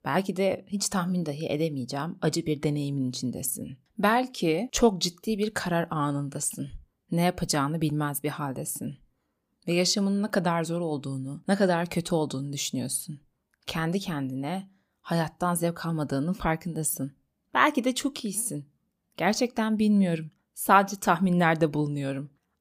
Belki de hiç tahmin dahi edemeyeceğim, acı bir deneyimin içindesin. Belki çok ciddi bir karar anındasın. Ne yapacağını bilmez bir haldesin. Ve yaşamının ne kadar zor olduğunu, ne kadar kötü olduğunu düşünüyorsun kendi kendine hayattan zevk almadığının farkındasın. Belki de çok iyisin. Gerçekten bilmiyorum. Sadece tahminlerde bulunuyorum.